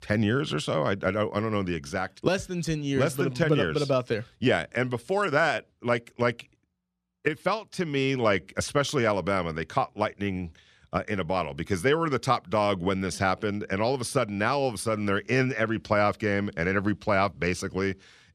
ten years or so. I I don't, I don't know the exact less than ten years. Less than ten but, years. But, but about there. Yeah, and before that, like like it felt to me like especially Alabama. They caught lightning. Uh, in a bottle, because they were the top dog when this happened, and all of a sudden, now all of a sudden, they're in every playoff game, and in every playoff, basically,